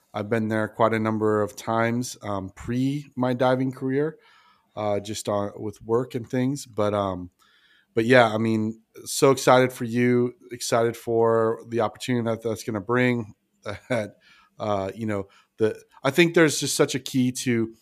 I've been there quite a number of times um, pre my diving career, uh, just on, with work and things. But um, but yeah, I mean, so excited for you! Excited for the opportunity that that's going to bring. That uh, you know, the I think there's just such a key to